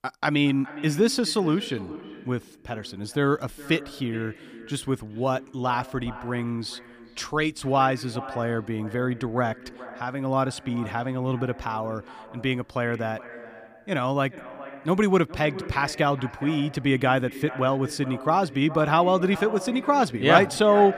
I mean, is this a solution? With Peterson. is there a fit here just with what Lafferty brings traits wise as a player being very direct, having a lot of speed, having a little bit of power, and being a player that you know, like nobody would have pegged Pascal Dupuis to be a guy that fit well with Sidney Crosby, but how well did he fit with Sidney Crosby? Yeah. Right? So,